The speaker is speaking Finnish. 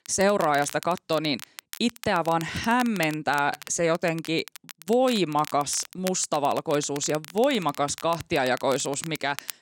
seuraajasta katsoo, niin itseä vaan hämmentää se jotenkin voimakas mustavalkoisuus ja voimakas kahtiajakoisuus, mikä